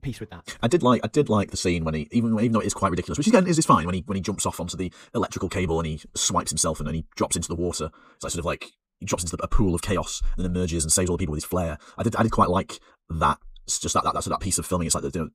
peace with that. I did like I did like the scene when he, even even though it is quite ridiculous, which again is is fine when he when he jumps off onto the electrical cable and he swipes himself and, and he drops into the water it's like sort of like he drops into the, a pool of chaos and then emerges and saves all the people with his flair i did i did quite like that it's just that that that sort of that piece of filming it's like the you